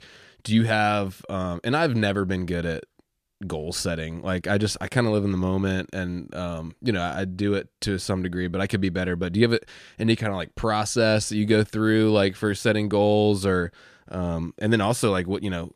do you have um and I've never been good at goal setting like i just i kind of live in the moment and um you know I, I do it to some degree but i could be better but do you have any kind of like process that you go through like for setting goals or um and then also like what you know